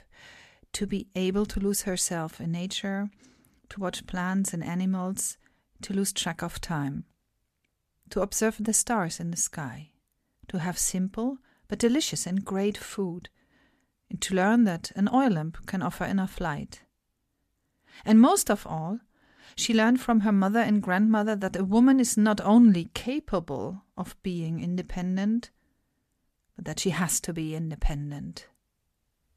To be able to lose herself in nature, to watch plants and animals, to lose track of time, to observe the stars in the sky, to have simple but delicious and great food, and to learn that an oil lamp can offer enough light. And most of all, she learned from her mother and grandmother that a woman is not only capable of being independent, but that she has to be independent.